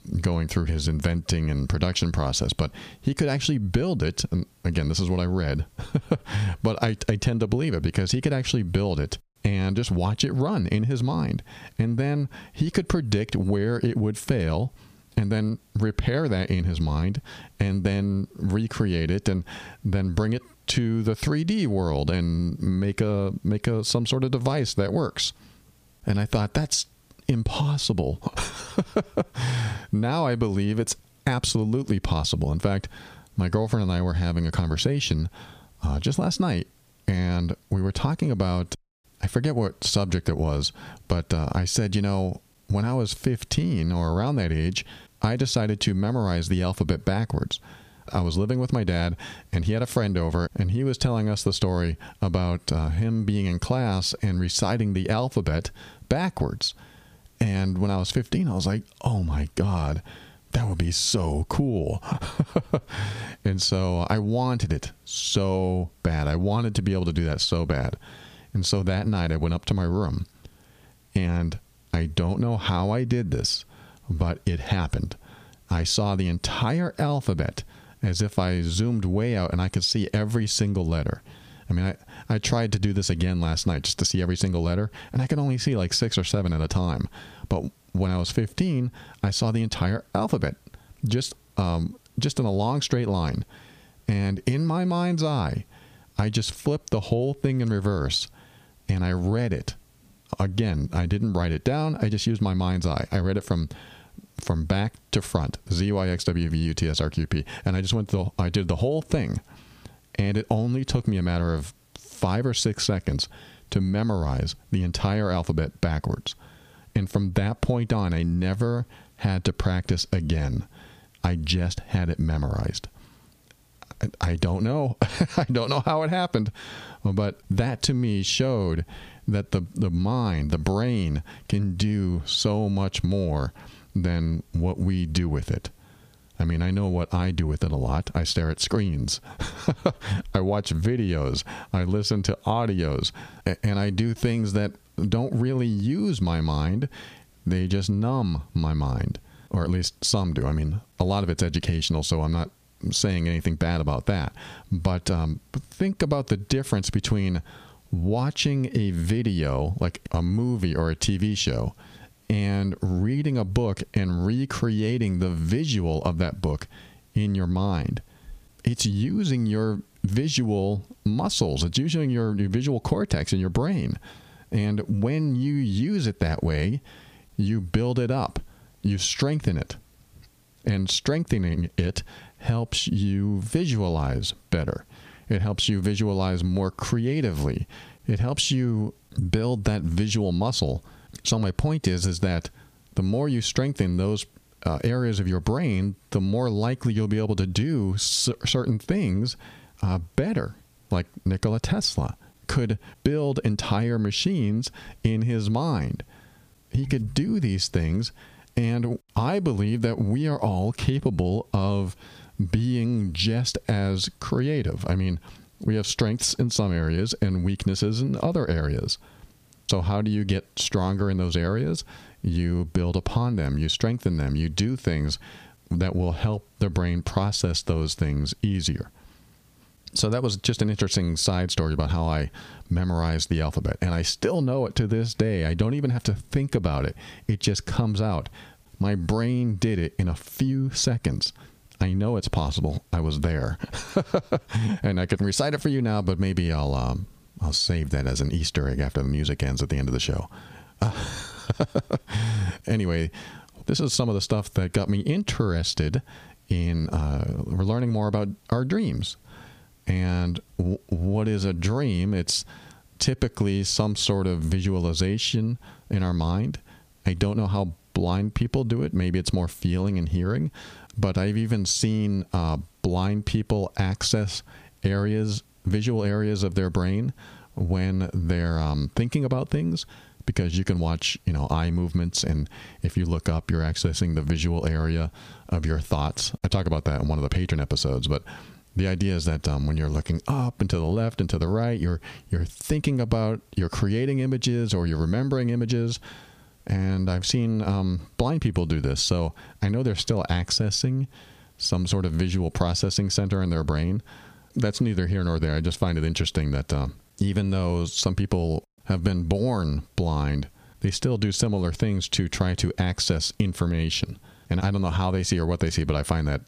going through his inventing and production process, but he could actually build it. And again, this is what I read, but I, I tend to believe it because he could actually build it. And just watch it run in his mind, and then he could predict where it would fail, and then repair that in his mind, and then recreate it, and then bring it to the 3D world and make a make a some sort of device that works. And I thought that's impossible. now I believe it's absolutely possible. In fact, my girlfriend and I were having a conversation uh, just last night, and we were talking about. I forget what subject it was, but uh, I said, you know, when I was 15 or around that age, I decided to memorize the alphabet backwards. I was living with my dad, and he had a friend over, and he was telling us the story about uh, him being in class and reciting the alphabet backwards. And when I was 15, I was like, oh my God, that would be so cool. and so I wanted it so bad. I wanted to be able to do that so bad. And so that night, I went up to my room, and I don't know how I did this, but it happened. I saw the entire alphabet as if I zoomed way out and I could see every single letter. I mean, I, I tried to do this again last night just to see every single letter, and I could only see like six or seven at a time. But when I was 15, I saw the entire alphabet just, um, just in a long, straight line. And in my mind's eye, I just flipped the whole thing in reverse and i read it again i didn't write it down i just used my mind's eye i read it from from back to front z y x w v u t s r q p and i just went the i did the whole thing and it only took me a matter of 5 or 6 seconds to memorize the entire alphabet backwards and from that point on i never had to practice again i just had it memorized i, I don't know i don't know how it happened but that to me showed that the the mind the brain can do so much more than what we do with it i mean i know what i do with it a lot i stare at screens i watch videos i listen to audios and i do things that don't really use my mind they just numb my mind or at least some do i mean a lot of it's educational so i'm not saying anything bad about that but um, think about the difference between watching a video like a movie or a tv show and reading a book and recreating the visual of that book in your mind it's using your visual muscles it's using your, your visual cortex in your brain and when you use it that way you build it up you strengthen it and strengthening it helps you visualize better it helps you visualize more creatively it helps you build that visual muscle. So my point is is that the more you strengthen those uh, areas of your brain the more likely you'll be able to do c- certain things uh, better like Nikola Tesla could build entire machines in his mind. He could do these things and I believe that we are all capable of... Being just as creative. I mean, we have strengths in some areas and weaknesses in other areas. So, how do you get stronger in those areas? You build upon them, you strengthen them, you do things that will help the brain process those things easier. So, that was just an interesting side story about how I memorized the alphabet. And I still know it to this day. I don't even have to think about it, it just comes out. My brain did it in a few seconds. I know it's possible. I was there. and I can recite it for you now, but maybe I'll, um, I'll save that as an Easter egg after the music ends at the end of the show. anyway, this is some of the stuff that got me interested in uh, learning more about our dreams. And w- what is a dream? It's typically some sort of visualization in our mind. I don't know how blind people do it, maybe it's more feeling and hearing. But I've even seen uh, blind people access areas, visual areas of their brain, when they're um, thinking about things, because you can watch, you know, eye movements. And if you look up, you're accessing the visual area of your thoughts. I talk about that in one of the patron episodes. But the idea is that um, when you're looking up and to the left and to the right, you're you're thinking about, you're creating images or you're remembering images. And I've seen um, blind people do this. So. I know they're still accessing some sort of visual processing center in their brain. That's neither here nor there. I just find it interesting that uh, even though some people have been born blind, they still do similar things to try to access information. And I don't know how they see or what they see, but I find that